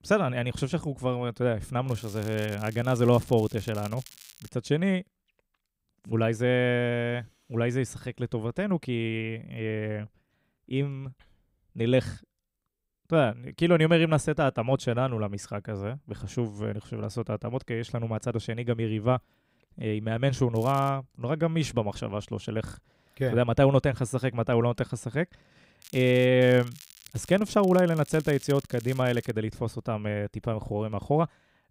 אני, אני חושב שאנחנו כבר, אתה יודע, הפנמנו שההגנה זה לא הפורטה שלנו. מצד שני, אולי זה, אולי זה ישחק לטובתנו, כי אה, אם נלך, אתה יודע, כאילו אני אומר, אם נעשה את ההתאמות שלנו למשחק הזה, וחשוב, אני חושב, לעשות את ההתאמות, כי יש לנו מהצד השני גם יריבה, עם אה, מאמן שהוא נורא, נורא גמיש במחשבה שלו, של איך, כן. אתה יודע, מתי הוא נותן לך לשחק, מתי הוא לא נותן לך לשחק. אה, אז כן אפשר אולי לנצל את היציאות קדימה האלה כדי לתפוס אותם אה, טיפה אחורה, מאחורה.